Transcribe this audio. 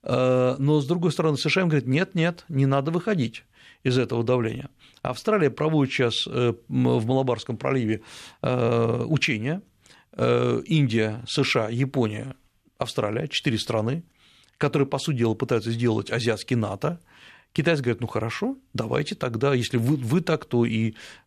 Но, с другой стороны, США говорит, нет-нет, не надо выходить из этого давления. Австралия проводит сейчас в Малабарском проливе учения Индия, США, Япония, Австралия, четыре страны, которые, по сути дела, пытаются сделать азиатский НАТО. Китайцы говорят, ну хорошо, давайте тогда, если вы, вы, так, то и